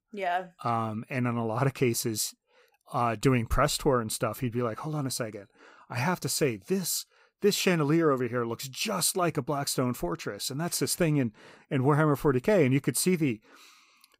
Yeah, um, and in a lot of cases, uh, doing press tour and stuff, he'd be like, "Hold on a second, I have to say this. This chandelier over here looks just like a Blackstone Fortress, and that's this thing in in Warhammer 40k." And you could see the